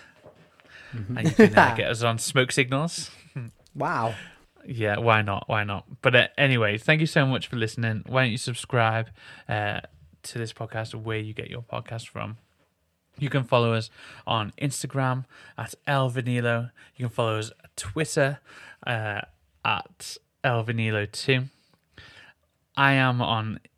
and you can uh, get us on Smoke Signals. wow. Yeah. Why not? Why not? But uh, anyway, thank you so much for listening. Why don't you subscribe uh, to this podcast where you get your podcast from? You can follow us on Instagram at elvanilo. You can follow us on Twitter uh, at elvanilo too. I am on